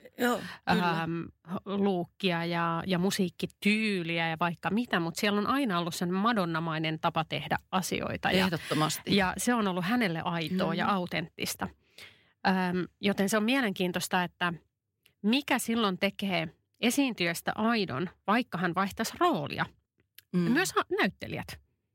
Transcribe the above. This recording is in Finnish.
ähm, luukkia ja, ja musiikkityyliä ja vaikka mitä. Mutta siellä on aina ollut sen madonnamainen tapa tehdä asioita ja, ja se on ollut hänelle aitoa hmm. ja autenttista. Joten se on mielenkiintoista, että mikä silloin tekee esiintyöstä aidon, vaikka hän vaihtaisi roolia. Mm. Myös näyttelijät.